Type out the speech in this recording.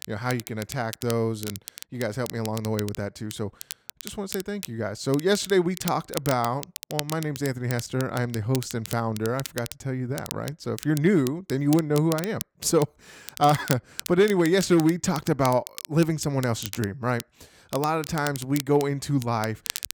you know how you can attack those. And you guys help me along the way with that too. So just want to say thank you guys. So yesterday we talked about, well my name is Anthony Hester, I am the host and founder. I forgot to tell you that, right? So if you're new, then you wouldn't know who I am. So uh, but anyway, yesterday we talked about living someone else's dream, right? A lot of times we go into life